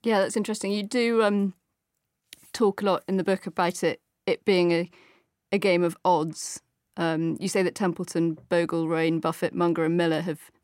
Yeah, that's interesting. You do um, talk a lot in the book about it. It being a a game of odds. Um, you say that Templeton, Bogle, Rain, Buffett, Munger, and Miller have